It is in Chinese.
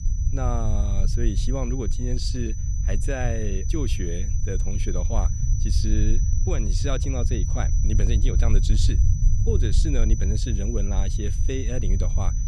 那所以希望，如果今天是还在就学的同学的话，其实不管你是要进到这一块，你本身已经有这样的知识，或者是呢，你本身是人文啦一些非 AI 领域的话